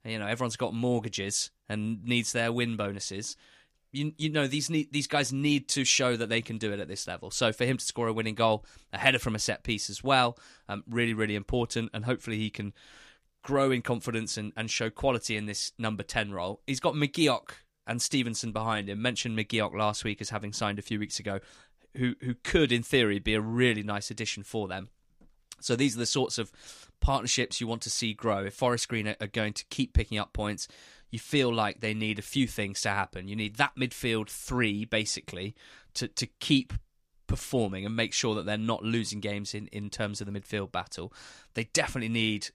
you know, everyone's got mortgages and needs their win bonuses, you you know, these need, these guys need to show that they can do it at this level. So for him to score a winning goal, a header from a set piece as well, um, really, really important. And hopefully he can grow in confidence and, and show quality in this number 10 role. He's got McGeoch and Stevenson behind him. Mentioned McGeoch last week as having signed a few weeks ago. Who, who could, in theory, be a really nice addition for them? So, these are the sorts of partnerships you want to see grow. If Forest Green are going to keep picking up points, you feel like they need a few things to happen. You need that midfield three, basically, to, to keep performing and make sure that they're not losing games in, in terms of the midfield battle. They definitely need